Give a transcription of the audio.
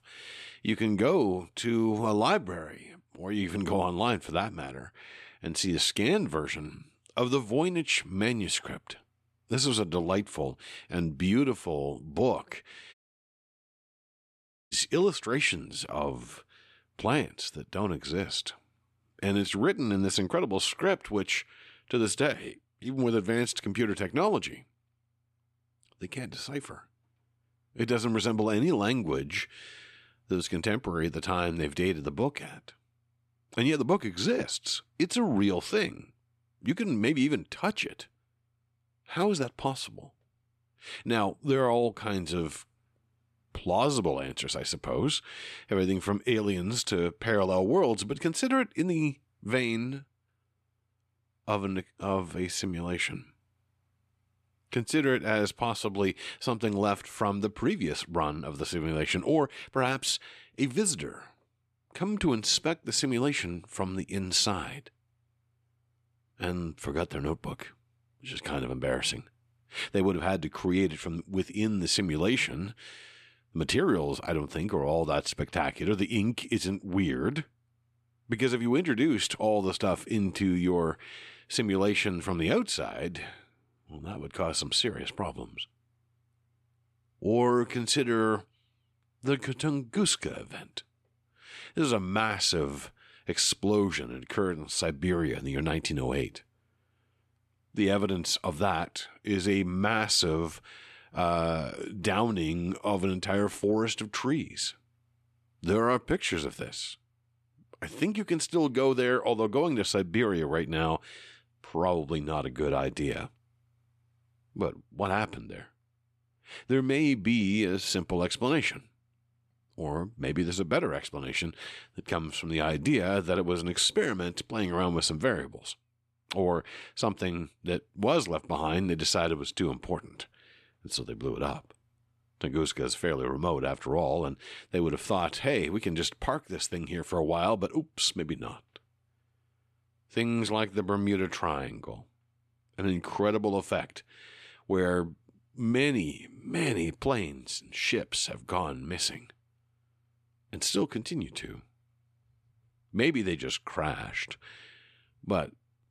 You can go to a library, or you even go online for that matter, and see a scanned version. Of the Voynich manuscript. This was a delightful and beautiful book, these illustrations of plants that don't exist. And it's written in this incredible script, which to this day, even with advanced computer technology, they can't decipher. It doesn't resemble any language that was contemporary at the time they've dated the book at. And yet the book exists, it's a real thing. You can maybe even touch it. How is that possible? Now, there are all kinds of plausible answers, I suppose. Everything from aliens to parallel worlds, but consider it in the vein of, an, of a simulation. Consider it as possibly something left from the previous run of the simulation, or perhaps a visitor. Come to inspect the simulation from the inside. And forgot their notebook, which is kind of embarrassing. They would have had to create it from within the simulation. The materials, I don't think, are all that spectacular. The ink isn't weird. Because if you introduced all the stuff into your simulation from the outside, well that would cause some serious problems. Or consider the Katunguska event. This is a massive explosion that occurred in siberia in the year 1908 the evidence of that is a massive uh, downing of an entire forest of trees. there are pictures of this i think you can still go there although going to siberia right now probably not a good idea but what happened there there may be a simple explanation. Or maybe there's a better explanation that comes from the idea that it was an experiment playing around with some variables. Or something that was left behind they decided was too important. And so they blew it up. Toguska is fairly remote after all, and they would have thought, hey, we can just park this thing here for a while, but oops, maybe not. Things like the Bermuda Triangle. An incredible effect where many, many planes and ships have gone missing. And still continue to. Maybe they just crashed, but